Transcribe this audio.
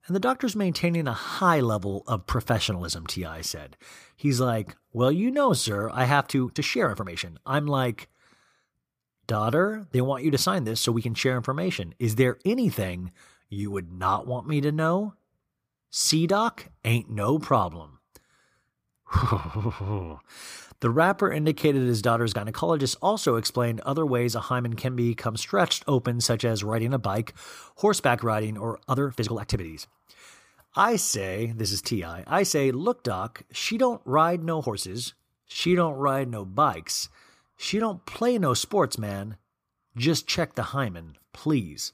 and the doctor's maintaining a high level of professionalism ti said he's like well you know sir i have to to share information i'm like daughter they want you to sign this so we can share information is there anything you would not want me to know cdoc ain't no problem The rapper indicated his daughter's gynecologist also explained other ways a hymen can become stretched open, such as riding a bike, horseback riding, or other physical activities. I say this is ti. I I say, look, doc, she don't ride no horses, she don't ride no bikes, she don't play no sports, man. Just check the hymen, please,